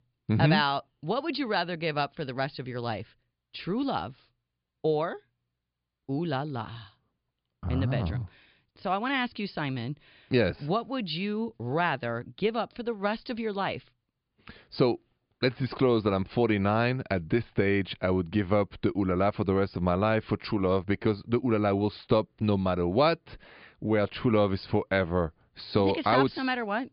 mm-hmm. about what would you rather give up for the rest of your life: true love, or Ooh la la in oh. the bedroom. So, I want to ask you, Simon. Yes. What would you rather give up for the rest of your life? So, let's disclose that I'm 49. At this stage, I would give up the ooh la, la for the rest of my life for true love because the ooh la, la will stop no matter what, where true love is forever. So, you think it stops I would... no matter what?